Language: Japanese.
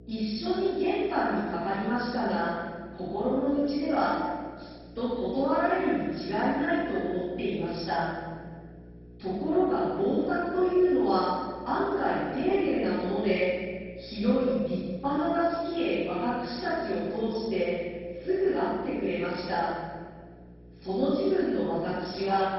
一緒に玄関にかかりましたが心の内ではと断られるに違いないいなとと思っていましたところが坊さんというのは案外丁寧なもので広い立派な座敷へ私たちを通してすぐ会ってくれましたその自分の私は